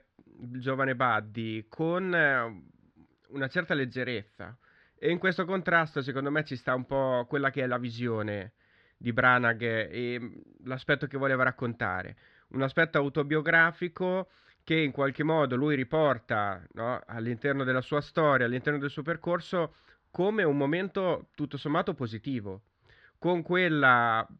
il giovane Buddy, con una certa leggerezza e in questo contrasto secondo me ci sta un po' quella che è la visione di Branagh e l'aspetto che voleva raccontare, un aspetto autobiografico che in qualche modo lui riporta no, all'interno della sua storia, all'interno del suo percorso come un momento tutto sommato positivo, con quella